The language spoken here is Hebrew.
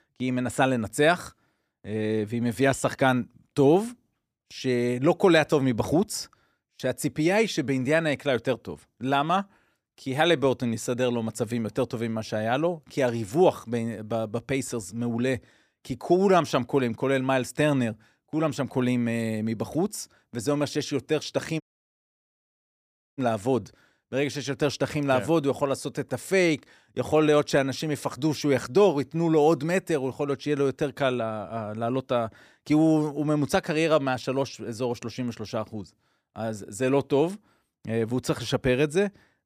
כי היא מנסה לנצח, uh, והיא מביאה שחקן טוב, שלא קולע טוב מבחוץ, שהציפייה היא שבאינדיאנה יקלה יותר טוב. למה? כי הלבורטון יסדר לו מצבים יותר טובים ממה שהיה לו, כי הריווח בפייסרס מעולה, כי כולם שם קולים, כולל מיילס טרנר, כולם שם קולים מבחוץ, וזה אומר שיש יותר שטחים לעבוד. ברגע שיש יותר שטחים לעבוד, כן. הוא יכול לעשות את הפייק, יכול להיות שאנשים יפחדו שהוא יחדור, יתנו לו עוד מטר, הוא יכול להיות שיהיה לו יותר קל לעלות ה... כי הוא, הוא ממוצע קריירה מהשלוש, אזור ה-33 אחוז. אז זה לא טוב, והוא צריך לשפר את זה,